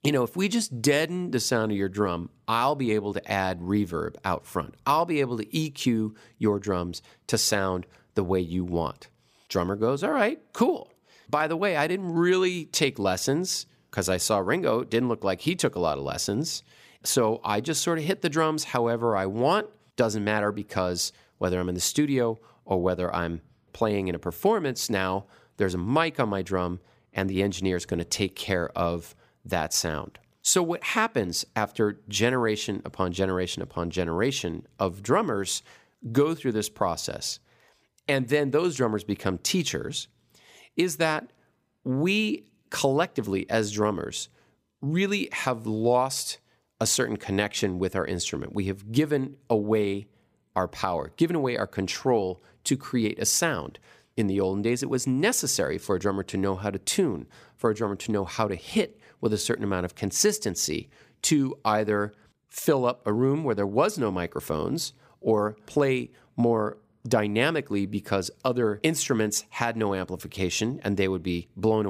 you know if we just deaden the sound of your drum i'll be able to add reverb out front i'll be able to eq your drums to sound the way you want drummer goes all right cool by the way i didn't really take lessons because i saw ringo it didn't look like he took a lot of lessons so i just sort of hit the drums however i want doesn't matter because whether i'm in the studio or whether i'm playing in a performance now there's a mic on my drum and the engineer is going to take care of that sound so what happens after generation upon generation upon generation of drummers go through this process and then those drummers become teachers. Is that we collectively as drummers really have lost a certain connection with our instrument? We have given away our power, given away our control to create a sound. In the olden days, it was necessary for a drummer to know how to tune, for a drummer to know how to hit with a certain amount of consistency to either fill up a room where there was no microphones or play more. Dynamically, because other instruments had no amplification and they would be blown